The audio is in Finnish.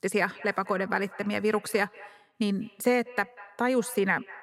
lepakoiden välittämiä viruksia. Niin se, että tajus siinä